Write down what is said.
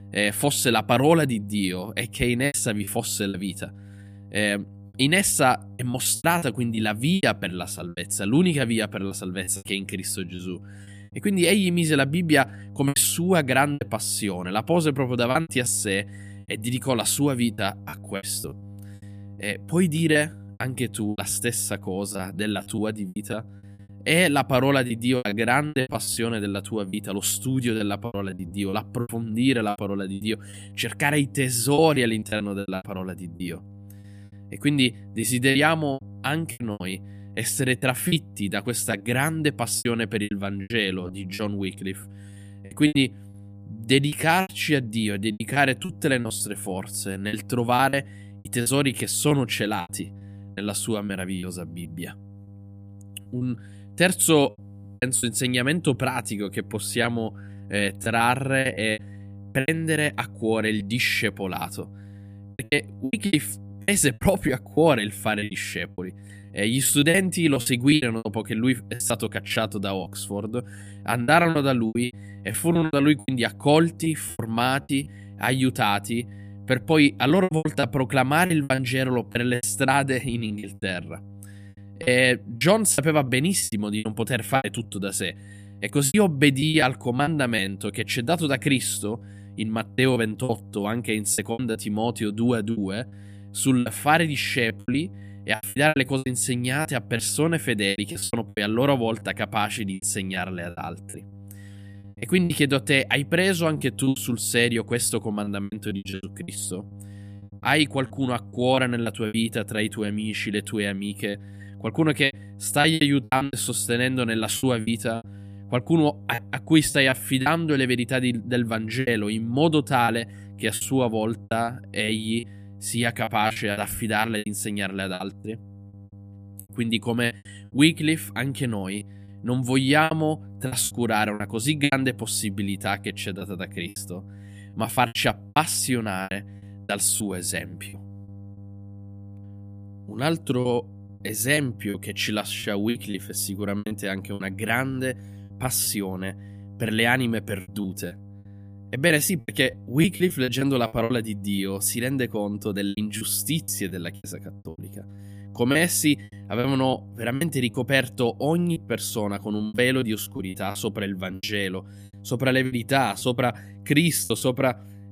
Fosse la parola di Dio e che in essa vi fosse la vita. Eh, in essa è mostrata quindi la via per la salvezza, l'unica via per la salvezza che è in Cristo Gesù. E quindi egli mise la Bibbia come sua grande passione, la pose proprio davanti a sé e dedicò la sua vita a questo. Eh, puoi dire anche tu la stessa cosa della tua di vita? È la parola di Dio la grande passione della tua vita, lo studio della parola di Dio, l'approfondire la parola di Dio, cercare i tesori all'interno della parola di Dio. E quindi desideriamo anche noi essere trafitti da questa grande passione per il Vangelo di John Wycliffe, e quindi dedicarci a Dio e dedicare tutte le nostre forze nel trovare i tesori che sono celati nella sua meravigliosa Bibbia. Un Terzo, penso, insegnamento pratico che possiamo eh, trarre è prendere a cuore il discepolato. Perché Wycliffe prese proprio a cuore il fare discepoli. Eh, gli studenti lo seguirono dopo che lui è stato cacciato da Oxford, andarono da lui e furono da lui quindi accolti, formati, aiutati, per poi a loro volta proclamare il Vangelo per le strade in Inghilterra. E John sapeva benissimo di non poter fare tutto da sé, e così obbedì al comandamento che c'è dato da Cristo, in Matteo 28, anche in Seconda Timoteo 2,2, sul fare discepoli e affidare le cose insegnate a persone fedeli che sono poi a loro volta capaci di insegnarle ad altri. E quindi chiedo a te, hai preso anche tu sul serio questo comandamento di Gesù Cristo? Hai qualcuno a cuore nella tua vita, tra i tuoi amici, le tue amiche? Qualcuno che stai aiutando e sostenendo nella sua vita? Qualcuno a cui stai affidando le verità di, del Vangelo in modo tale che a sua volta egli sia capace ad affidarle e di insegnarle ad altri? E quindi come Wycliffe, anche noi, non vogliamo trascurare una così grande possibilità che ci è data da Cristo, ma farci appassionare dal suo esempio. Un altro... Esempio che ci lascia Wycliffe è sicuramente anche una grande passione per le anime perdute. Ebbene sì, perché Wycliffe, leggendo la parola di Dio, si rende conto delle ingiustizie della Chiesa cattolica, come essi avevano veramente ricoperto ogni persona con un velo di oscurità sopra il Vangelo, sopra le verità, sopra Cristo, sopra